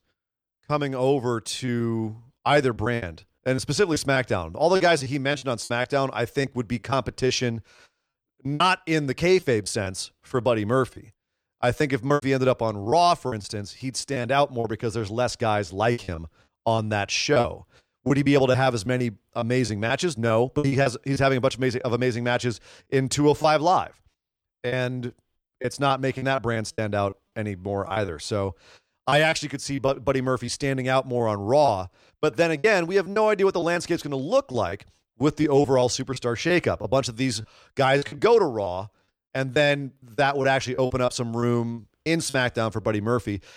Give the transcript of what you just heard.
coming over to either brand, and specifically SmackDown. All the guys that he mentioned on SmackDown, I think, would be competition, not in the kayfabe sense for Buddy Murphy. I think if Murphy ended up on Raw, for instance, he'd stand out more because there's less guys like him on that show. Would he be able to have as many amazing matches? No. But he has he's having a bunch of amazing of amazing matches in two oh five live. And it's not making that brand stand out anymore either. So I actually could see but- Buddy Murphy standing out more on Raw. But then again, we have no idea what the landscape's gonna look like with the overall superstar shakeup. A bunch of these guys could go to Raw and then that would actually open up some room in SmackDown for Buddy Murphy.